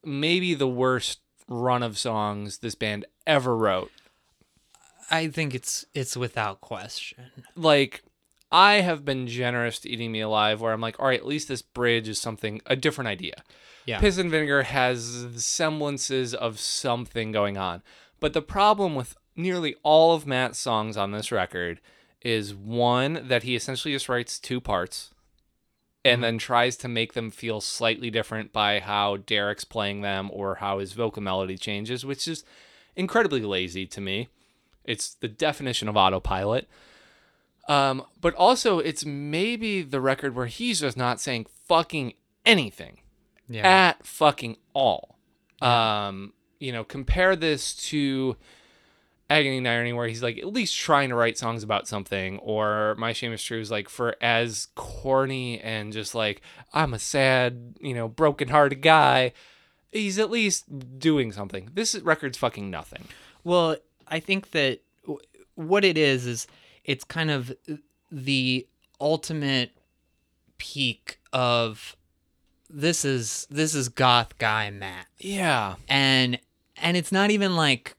maybe the worst run of songs this band ever wrote i think it's it's without question like I have been generous to Eating Me Alive, where I'm like, all right, at least this bridge is something, a different idea. Yeah. Piss and Vinegar has the semblances of something going on. But the problem with nearly all of Matt's songs on this record is one, that he essentially just writes two parts and mm-hmm. then tries to make them feel slightly different by how Derek's playing them or how his vocal melody changes, which is incredibly lazy to me. It's the definition of autopilot. Um, but also, it's maybe the record where he's just not saying fucking anything, yeah. at fucking all. Yeah. Um, you know, compare this to Agony and Irony, where he's like at least trying to write songs about something. Or My Shame Is True is like for as corny and just like I'm a sad, you know, broken hearted guy. He's at least doing something. This record's fucking nothing. Well, I think that w- what it is is. It's kind of the ultimate peak of this is this is goth guy Matt. Yeah, and and it's not even like